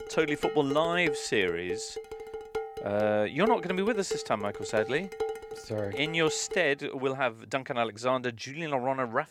Totally Football Live series. Uh, you're not going to be with us this time, Michael, sadly. Sorry. In your stead, we'll have Duncan Alexander, Julian Laurana,